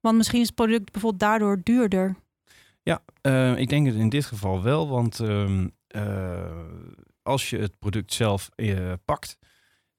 Want misschien is het product bijvoorbeeld daardoor duurder. Ja, uh, ik denk het in dit geval wel, want. Uh, uh, als je het product zelf uh, pakt,